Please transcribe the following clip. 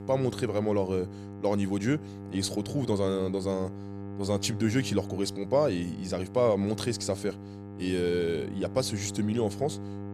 pas montrer vraiment leur leur niveau de jeu et ils se retrouvent dans un dans un dans un type de jeu qui leur correspond pas et ils n'arrivent pas à montrer ce qu'ils savent faire. Et il euh, n'y a pas ce juste milieu en France.